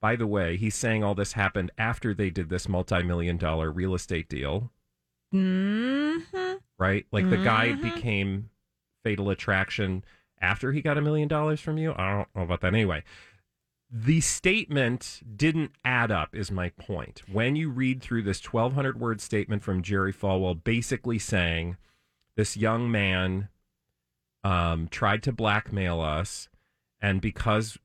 By the way, he's saying all this happened after they did this multi million dollar real estate deal. Mm-hmm. Right? Like mm-hmm. the guy became fatal attraction after he got a million dollars from you. I don't know about that. Anyway, the statement didn't add up, is my point. When you read through this 1,200 word statement from Jerry Falwell basically saying this young man. Um, tried to blackmail us, and because